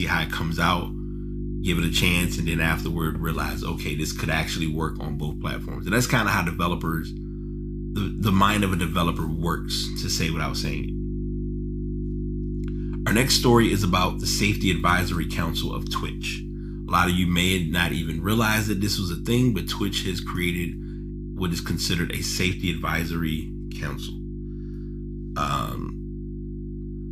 how it comes out, give it a chance, and then afterward realize, okay, this could actually work on both platforms. And that's kind of how developers, the, the mind of a developer, works to say without saying Our next story is about the Safety Advisory Council of Twitch. A lot of you may not even realize that this was a thing, but Twitch has created what is considered a safety advisory council. Um,